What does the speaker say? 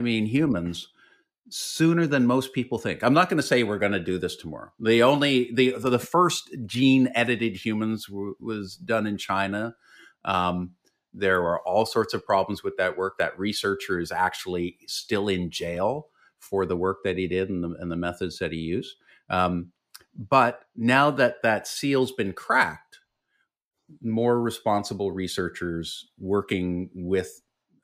mean, humans. Sooner than most people think. I'm not going to say we're going to do this tomorrow. The only the the first gene edited humans w- was done in China. Um, there were all sorts of problems with that work. That researcher is actually still in jail for the work that he did and the, and the methods that he used. Um, but now that that seal's been cracked, more responsible researchers working with